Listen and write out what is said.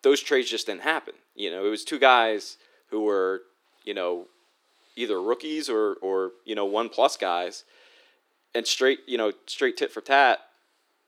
those trades just didn't happen. You know, it was two guys who were, you know, either rookies or or you know one plus guys, and straight you know straight tit for tat.